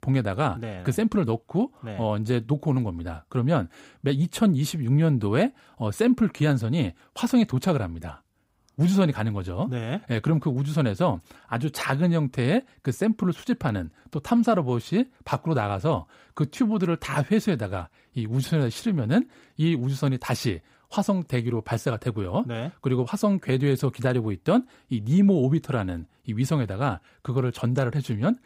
네. 그 샘플을 넣고 네. 어 이제 놓고 오는 겁니다. 그러면 매 2026년도에 어 샘플 귀환선이 화성에 도착을 합니다. 우주선이 가는 거죠. 네. 네. 그럼 그 우주선에서 아주 작은 형태의 그 샘플을 수집하는 또 탐사로봇이 밖으로 나가서 그 튜브들을 다회수에다가이 우주선에 실으면은 이 우주선이 다시 화성 대기로 발사가 되고요. 네. 그리고 화성 궤도에서 기다리고 있던 이 니모 오비터라는 이 위성에다가 그거를 전달을 해주면